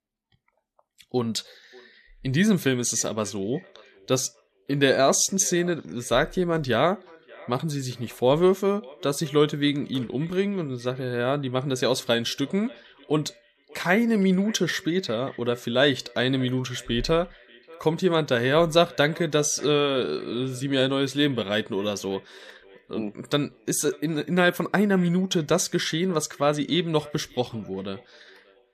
Und in diesem Film ist es aber so, dass in der ersten Szene sagt jemand, ja, machen Sie sich nicht Vorwürfe, dass sich Leute wegen Ihnen umbringen. Und dann sagt er, ja, die machen das ja aus freien Stücken. Und keine Minute später oder vielleicht eine Minute später kommt jemand daher und sagt, danke, dass äh, Sie mir ein neues Leben bereiten oder so. Und dann ist in, innerhalb von einer Minute das geschehen, was quasi eben noch besprochen wurde.